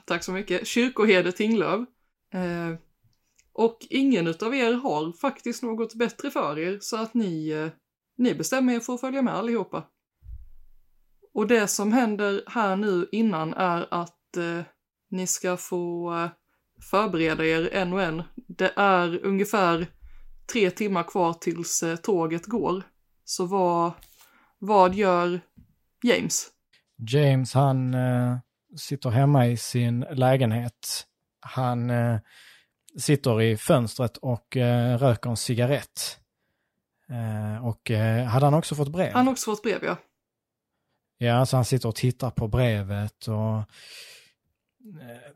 Tack så mycket. Kyrkoherde Tinglöv. Eh, och ingen av er har faktiskt något bättre för er så att ni, eh, ni bestämmer er för att följa med allihopa. Och det som händer här nu innan är att eh, ni ska få eh, förbereda er en och en. Det är ungefär tre timmar kvar tills eh, tåget går. Så vad, vad gör James? James, han eh, sitter hemma i sin lägenhet. Han eh, sitter i fönstret och eh, röker en cigarett. Eh, och eh, hade han också fått brev? Han har också fått brev, ja. Ja, så alltså, han sitter och tittar på brevet och eh,